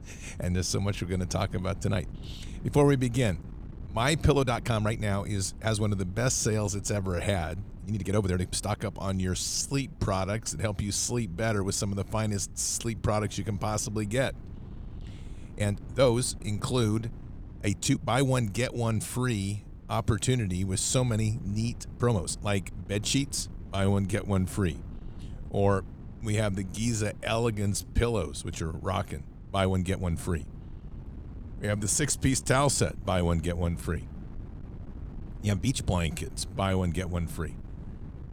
and there's so much we're going to talk about tonight. Before we begin mypillow.com right now is has one of the best sales it's ever had and you need to get over there to stock up on your sleep products and help you sleep better with some of the finest sleep products you can possibly get and those include a 2 buy 1 get one free opportunity with so many neat promos like bed sheets buy one get one free or we have the Giza elegance pillows which are rocking buy one get one free we have the 6-piece towel set buy one get one free. You have beach blankets buy one get one free.